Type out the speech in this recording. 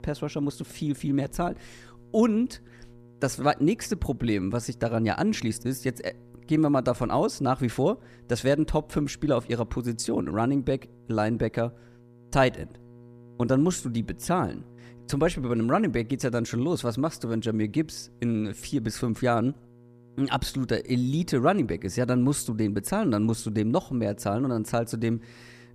Pass Rusher musst du viel, viel mehr zahlen. Und das nächste Problem, was sich daran ja anschließt, ist, jetzt gehen wir mal davon aus, nach wie vor, das werden Top 5 Spieler auf ihrer Position. Running Back, Linebacker, Tight End. Und dann musst du die bezahlen. Zum Beispiel bei einem Running Back geht's ja dann schon los. Was machst du, wenn Jamir Gibbs in vier bis fünf Jahren ein absoluter Elite Running Back ist? Ja, dann musst du den bezahlen. Dann musst du dem noch mehr zahlen und dann zahlst du dem